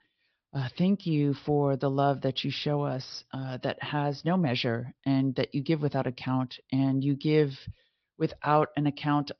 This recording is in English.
thank you for the love that you show us uh, that has no measure and that you give without account. And you give without an account